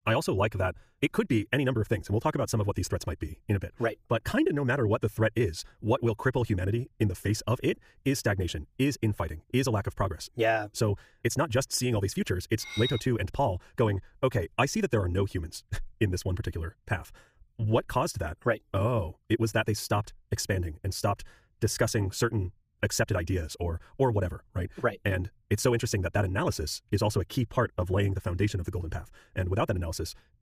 I also like that. It could be any number of things and we'll talk about some of what these threats might be in a bit. Right. But kind of no matter what the threat is, what will cripple humanity in the face of it is stagnation, is infighting, is a lack of progress. Yeah. So it's not just seeing all these futures, it's Lato 2 and Paul going, "Okay, I see that there are no humans in this one particular path. What caused that?" Right. Oh, it was that they stopped expanding and stopped discussing certain accepted ideas or, or whatever, right? Right. And it's so interesting that that analysis is also a key part of laying the foundation of the golden path. And without that analysis,